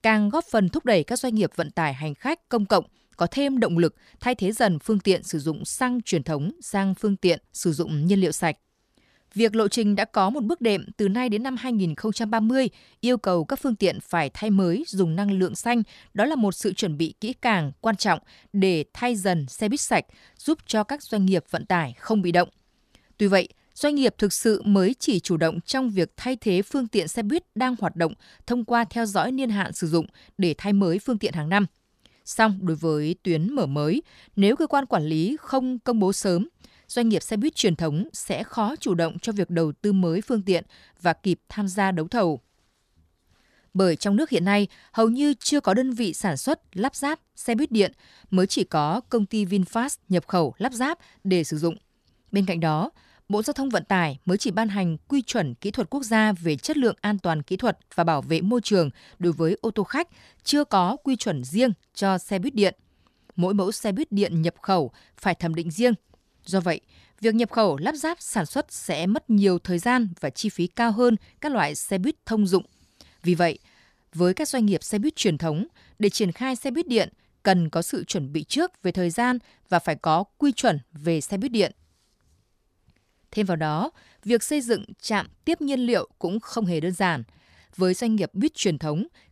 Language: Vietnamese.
càng góp phần thúc đẩy các doanh nghiệp vận tải hành khách công cộng có thêm động lực thay thế dần phương tiện sử dụng xăng truyền thống sang phương tiện sử dụng nhiên liệu sạch. Việc lộ trình đã có một bước đệm từ nay đến năm 2030 yêu cầu các phương tiện phải thay mới dùng năng lượng xanh. Đó là một sự chuẩn bị kỹ càng quan trọng để thay dần xe buýt sạch giúp cho các doanh nghiệp vận tải không bị động. Tuy vậy, doanh nghiệp thực sự mới chỉ chủ động trong việc thay thế phương tiện xe buýt đang hoạt động thông qua theo dõi niên hạn sử dụng để thay mới phương tiện hàng năm. Xong, đối với tuyến mở mới, nếu cơ quan quản lý không công bố sớm doanh nghiệp xe buýt truyền thống sẽ khó chủ động cho việc đầu tư mới phương tiện và kịp tham gia đấu thầu. Bởi trong nước hiện nay hầu như chưa có đơn vị sản xuất lắp ráp xe buýt điện, mới chỉ có công ty VinFast nhập khẩu lắp ráp để sử dụng. Bên cạnh đó, Bộ Giao thông Vận tải mới chỉ ban hành quy chuẩn kỹ thuật quốc gia về chất lượng an toàn kỹ thuật và bảo vệ môi trường đối với ô tô khách, chưa có quy chuẩn riêng cho xe buýt điện. Mỗi mẫu xe buýt điện nhập khẩu phải thẩm định riêng Do vậy, việc nhập khẩu lắp ráp sản xuất sẽ mất nhiều thời gian và chi phí cao hơn các loại xe buýt thông dụng. Vì vậy, với các doanh nghiệp xe buýt truyền thống để triển khai xe buýt điện cần có sự chuẩn bị trước về thời gian và phải có quy chuẩn về xe buýt điện. Thêm vào đó, việc xây dựng trạm tiếp nhiên liệu cũng không hề đơn giản. Với doanh nghiệp buýt truyền thống